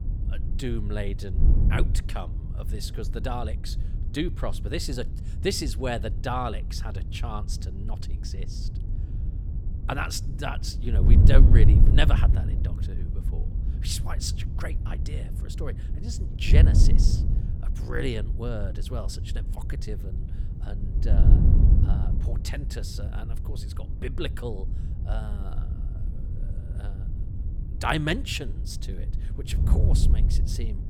doom laden outcome of this, because the Daleks do prosper. This is, a, this is where the Daleks had a chance to not exist. And that's, that's, you know, we don't really, we've never had that in Doctor Who before. Which is why it's such a great idea for a story, and isn't Genesis a brilliant word as well? Such an evocative and and uh, uh, portentous, uh, and of course it's got biblical uh, uh, dimensions to it, which of course makes it seem